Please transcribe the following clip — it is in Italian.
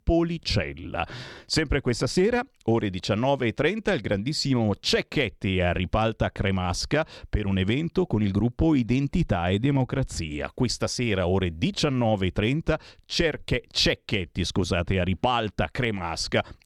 Sempre questa sera ore 19:30 il grandissimo Cecchetti a Ripalta Cremasca per un evento con il gruppo identità e democrazia questa sera ore 19.30 cerche scusate a ripalta cremasca